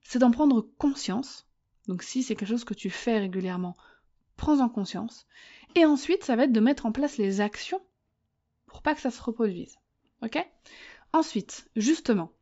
c'est d'en prendre conscience. Donc si c'est quelque chose que tu fais régulièrement, Prends-en conscience et ensuite ça va être de mettre en place les actions pour pas que ça se reproduise. Ok? Ensuite, justement,